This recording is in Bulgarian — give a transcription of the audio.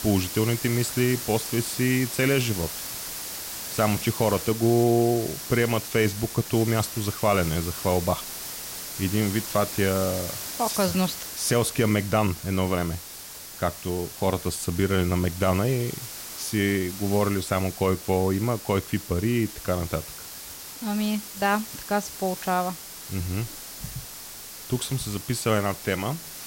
положителните мисли, поствай си целия живот. Само, че хората го приемат Фейсбук като място за хвалене, за хвалба. Един вид това тия... С... Селския мегдан едно време. Както хората са събирали на Макдана и си говорили само кой какво има, кой какви пари и така нататък. Ами, да, така се получава. Уху. Тук съм се записал една тема.